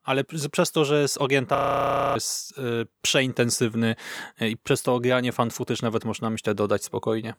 ale przez to, że jest orientalny jest y, przeintensywny y, i przez to ogień fan nawet można myśleć dodać spokojnie